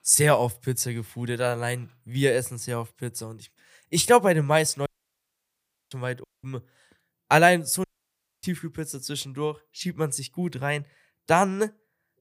sehr oft Pizza gefudert. Allein wir essen sehr oft Pizza. Und ich, ich glaube, bei den meisten Leuten schön weit oben. Allein so eine Tiefkühlpizza zwischendurch schiebt man sich gut rein. Dann